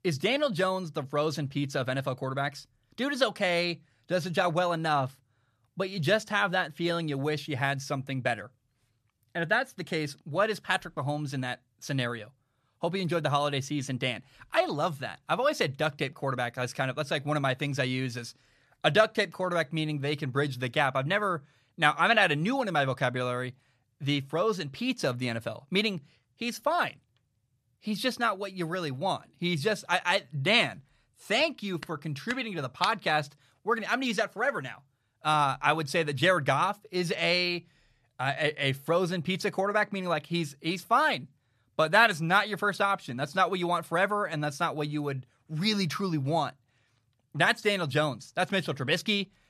is Daniel Jones the frozen pizza of NFL quarterbacks? Dude is okay, does the job well enough, but you just have that feeling you wish you had something better. And if that's the case, what is Patrick Mahomes in that scenario? Hope you enjoyed the holiday season, Dan. I love that. I've always said duct tape quarterback. That's kind of that's like one of my things I use is a duct tape quarterback, meaning they can bridge the gap. I've never." Now I'm gonna add a new one in my vocabulary, the frozen pizza of the NFL. Meaning he's fine, he's just not what you really want. He's just, I, I Dan, thank you for contributing to the podcast. We're going I'm gonna use that forever. Now uh, I would say that Jared Goff is a, a, a frozen pizza quarterback. Meaning like he's he's fine, but that is not your first option. That's not what you want forever, and that's not what you would really truly want. That's Daniel Jones. That's Mitchell Trubisky